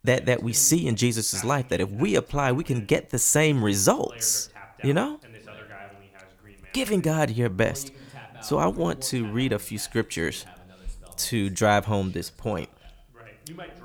that that we see in Jesus' life that if we apply we can get the same results, you know? Giving God your best. So I want to read a few scriptures to drive home this point.